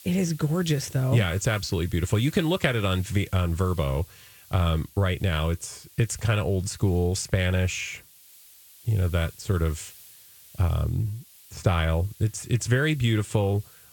It is gorgeous, though. Yeah, it's absolutely beautiful. You can look at it on v- on Verbo um, right now. It's it's kind of old school Spanish, you know, that sort of um, style. It's it's very beautiful